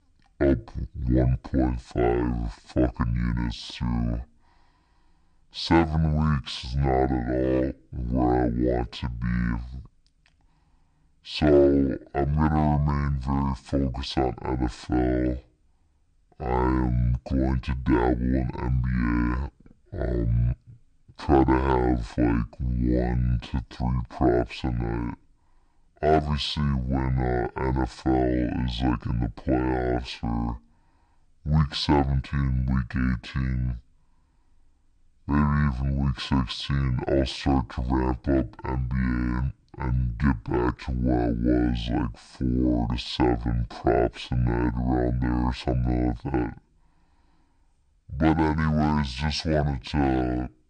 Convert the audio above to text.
up 1.5 fucking units through seven weeks is not at all where I want to be. So I'm going to remain very focused on NFL. I am going to dabble in NBA, um, try to have like one to three props a night. Obviously, when uh, NFL is like in the playoffs or week 17, week 18, maybe even week 16, I'll start to ramp up NBA and get back to where I was like four to seven props a night around there or something like that. But, anyways, just wanted to